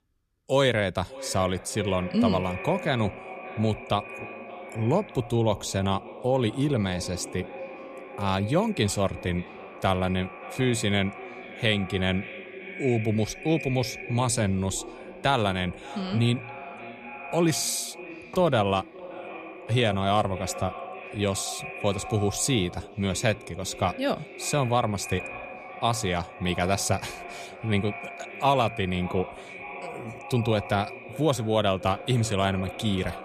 oireita sä olit silloin mm-hmm. tavallaan kokenut, mutta lopputuloksena oli ilmeisesti ää, jonkin sortin tällainen fyysinen, henkinen uupumus, uupumus masennus, tällainen, mm-hmm. niin... Olisi todella hienoa ja arvokasta, jos voitaisiin puhua siitä myös hetki, koska Joo. se on varmasti asia, mikä tässä niinku, alati niinku, tuntuu, että vuosi vuodelta ihmisillä on enemmän kiire